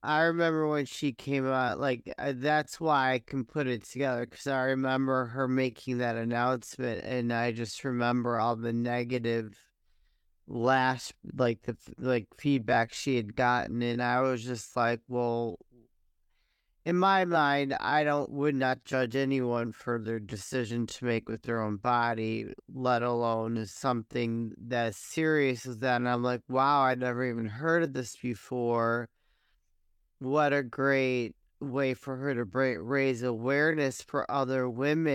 I remember when she came out like that's why I can put it together, because I remember her making that announcement. And I just remember all the negative last like the like feedback she had gotten. And I was just like, well, in my mind, I don't would not judge anyone for their decision to make with their own body, let alone something that serious as that. And I'm like, wow, I'd never even heard of this before. What a great way for her to b- raise awareness for other